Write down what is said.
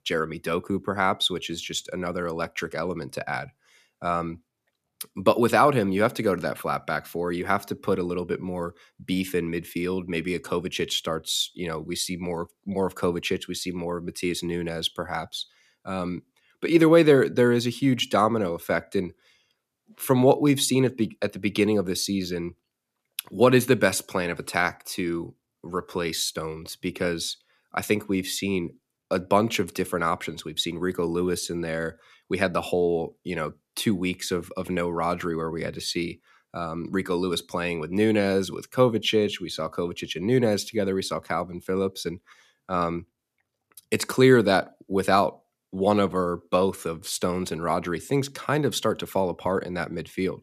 Jeremy Doku, perhaps, which is just another electric element to add. Um, but without him, you have to go to that flat back four. You have to put a little bit more beef in midfield. Maybe a Kovacic starts, you know, we see more more of Kovacic. We see more of Matias Nunes, perhaps. Um, but either way, there there is a huge domino effect. in from what we've seen at, be- at the beginning of the season, what is the best plan of attack to replace Stones? Because I think we've seen a bunch of different options. We've seen Rico Lewis in there. We had the whole, you know, two weeks of of no Rodri, where we had to see um, Rico Lewis playing with Nunez with Kovacic. We saw Kovacic and Nunez together. We saw Calvin Phillips, and um, it's clear that without one of our both of Stones and Rodri, things kind of start to fall apart in that midfield.